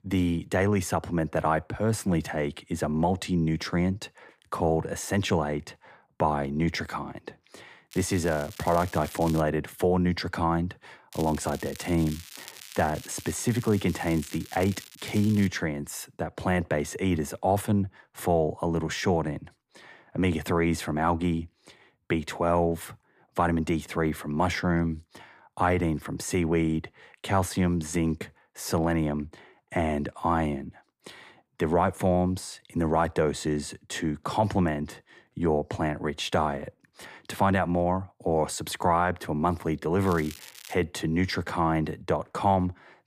The daily supplement that I personally take is a multi nutrient supplement. Called Essential 8 by NutriKind. This is a product I formulated for NutriKind alongside their team that specifically contains the eight key nutrients that plant based eaters often fall a little short in omega 3s from algae, B12, vitamin D3 from mushroom, iodine from seaweed, calcium, zinc, selenium, and iron. The right forms in the right doses to complement your plant rich diet. To find out more or subscribe to a monthly delivery, head to NutriKind.com,